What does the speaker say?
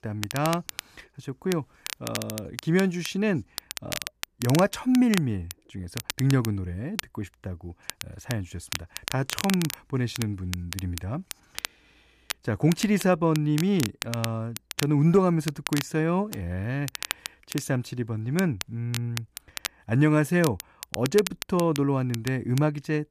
하셨고요 어, 김현주 씨는 어, 영화 천밀밀 중에서 능력은 노래 듣고 싶다고 어, 사연 주셨습니다 다 처음 보내시는 분들입니다 자 0724번님이 어, 저는 운동하면서 듣고 있어요 예 7372번님은 음, 안녕하세요 어제부터 놀러왔는데 음악이제